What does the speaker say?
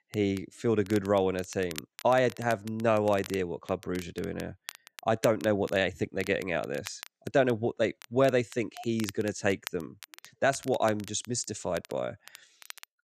he filled a good role in a team i have no idea what club bruges are doing here i don't know what they I think they're getting out of this i don't know what they where they think he's going to take them that's what i'm just mystified by